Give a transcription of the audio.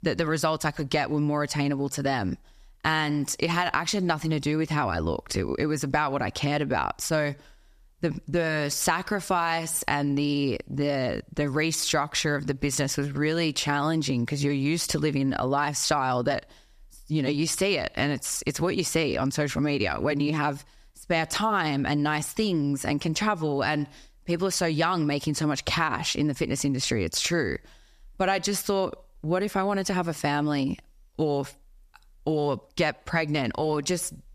that the results i could get were more attainable to them and it had actually nothing to do with how I looked. It, it was about what I cared about. So, the the sacrifice and the the the restructure of the business was really challenging because you're used to living a lifestyle that, you know, you see it and it's it's what you see on social media when you have spare time and nice things and can travel. And people are so young, making so much cash in the fitness industry. It's true, but I just thought, what if I wanted to have a family or? or get pregnant or just